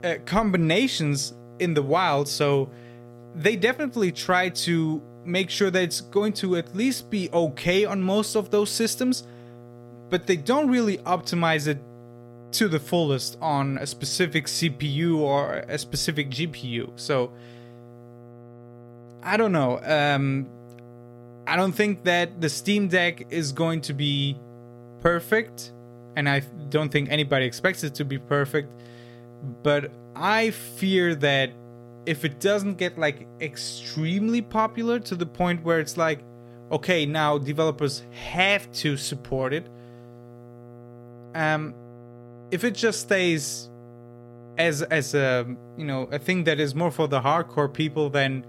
combinations in the wild. So they definitely try to make sure that it's going to at least be okay on most of those systems, but they don't really optimize it to the fullest on a specific CPU or a specific GPU. So I don't know. Um, I don't think that the Steam Deck is going to be perfect and i don't think anybody expects it to be perfect but i fear that if it doesn't get like extremely popular to the point where it's like okay now developers have to support it um if it just stays as as a you know a thing that is more for the hardcore people then